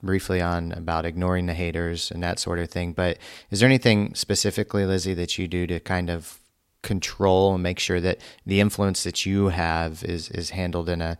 briefly on about ignoring the haters and that sort of thing. But is there anything specifically, Lizzie, that you do to kind of control and make sure that the influence that you have is is handled in a